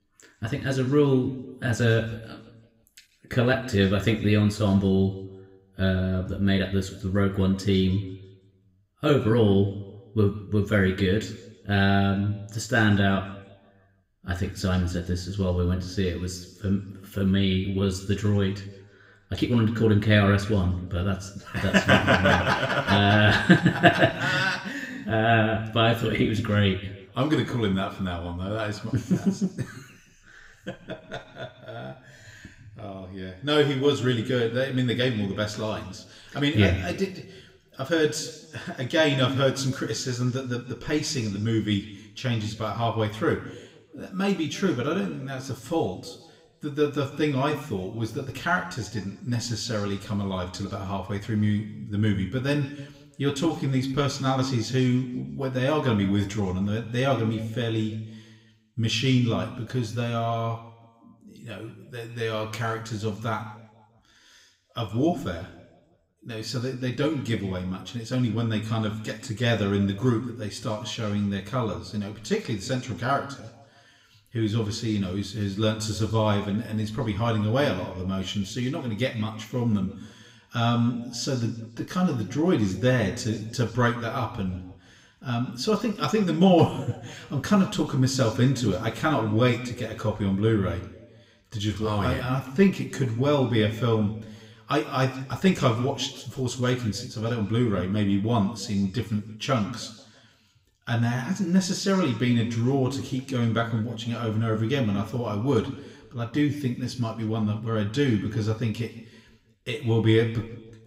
I think, as a rule, as a collective, I think the ensemble uh, that made up this, the Rogue One team overall were were very good. Um, the standout, I think Simon said this as well. We went to see it. Was for for me was the droid. I keep wanting to call him KRS One, but that's that's my name. uh, uh, but I thought he was great. I'm going to call him that from now on, though. That is my. That's... oh yeah. No, he was really good. They, I mean they gave him all the best lines. I mean yeah. I, I did I've heard again I've heard some criticism that the, the pacing of the movie changes about halfway through. That may be true, but I don't think that's a fault. The the, the thing I thought was that the characters didn't necessarily come alive till about halfway through mu- the movie. But then you're talking these personalities who where well, they are going to be withdrawn and they are going to be fairly machine-like because they are you know they, they are characters of that of warfare you know so they, they don't give away much and it's only when they kind of get together in the group that they start showing their colors you know particularly the central character who's obviously you know who's, who's learned to survive and and he's probably hiding away a lot of emotions so you're not going to get much from them um so the the kind of the droid is there to to break that up and um, so I think I think the more I'm kind of talking myself into it, I cannot wait to get a copy on Blu-ray. To just watch. Oh, yeah. I, I think it could well be a film I, I I think I've watched Force Awakens since I've had it on Blu-ray, maybe once in different chunks. And there hasn't necessarily been a draw to keep going back and watching it over and over again when I thought I would. But I do think this might be one that where I do because I think it it will be a